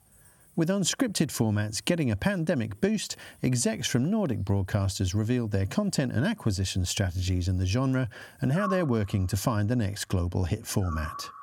With unscripted formats getting a pandemic boost, execs from Nordic broadcasters revealed their content and acquisition strategies in the genre and how they're working to find the next global hit format.